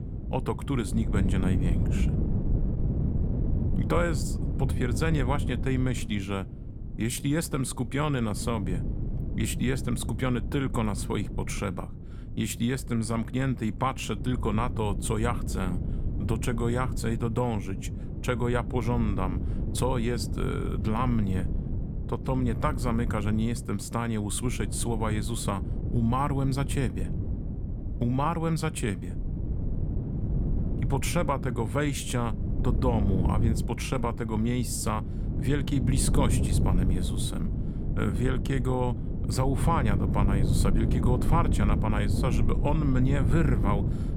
o to, który z nich będzie największy. I to jest potwierdzenie właśnie tej myśli, że jeśli jestem skupiony na sobie, jeśli jestem skupiony tylko na swoich potrzebach, jeśli jestem zamknięty i patrzę tylko na to, co ja chcę, do czego ja chcę i do dążyć, czego ja pożądam, co jest dla mnie, to to mnie tak zamyka, że nie jestem w stanie usłyszeć słowa Jezusa: Umarłem za ciebie, umarłem za ciebie. I potrzeba tego wejścia do domu, a więc potrzeba tego miejsca wielkiej bliskości z Panem Jezusem, wielkiego. Zaufania do pana Jezusa, wielkiego otwarcia na pana Jezusa, żeby on mnie wyrwał